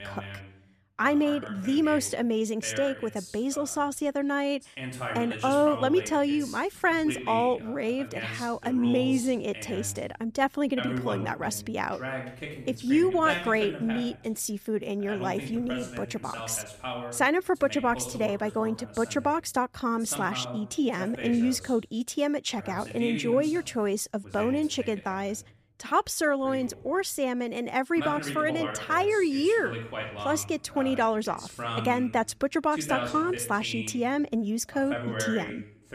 cook. I made the most amazing steak with a basil sauce the other night. And oh, let me tell you, my friends all raved at how amazing it tasted. I'm definitely going to be pulling that recipe out. If you want great meat and seafood in your life you need ButcherBox. Sign up for ButcherBox today by going to butcherbox.com/etm and use code ETM at checkout and enjoy your choice of bone and chicken thighs, top sirloins or salmon in every box for an entire year. Plus get $20 off. Again, that's butcherbox.com/etm and use code ETM.